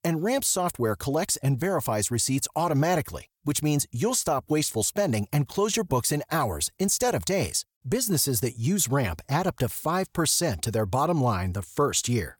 and RAMP software collects and verifies receipts automatically, which means you'll stop wasteful spending and close your books in hours instead of days. Businesses that use RAMP add up to 5% to their bottom line the first year.